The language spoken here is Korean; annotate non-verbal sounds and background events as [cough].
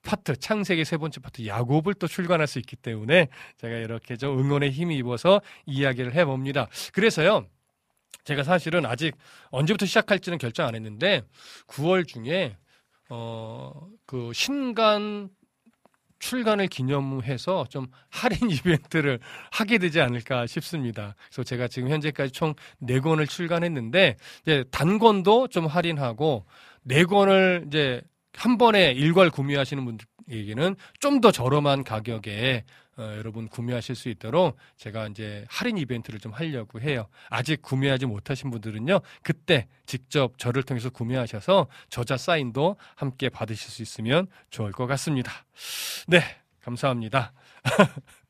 파트 창세기 세 번째 파트 야곱을 또 출간할 수 있기 때문에 제가 이렇게 좀 응원의 힘 입어서 이야기를 해 봅니다. 그래서요 제가 사실은 아직 언제부터 시작할지는 결정 안 했는데 9월 중에. 어그 신간 출간을 기념해서 좀 할인 이벤트를 하게 되지 않을까 싶습니다. 그래서 제가 지금 현재까지 총네 권을 출간했는데 이제 단권도 좀 할인하고 네 권을 이제 한 번에 일괄 구매하시는 분들에게는 좀더 저렴한 가격에. 어, 여러분 구매하실 수 있도록 제가 이제 할인 이벤트를 좀 하려고 해요. 아직 구매하지 못하신 분들은요, 그때 직접 저를 통해서 구매하셔서 저자 사인도 함께 받으실 수 있으면 좋을 것 같습니다. 네, 감사합니다. [laughs]